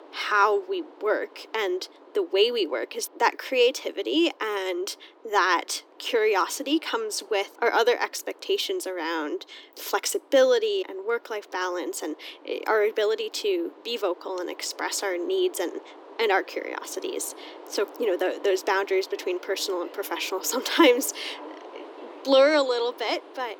how we work and the way we work is that creativity and that curiosity comes with our other expectations around flexibility and work-life balance and our ability to be vocal and express our needs and and our curiosities. So, you know, the, those boundaries between personal and professional sometimes blur a little bit, but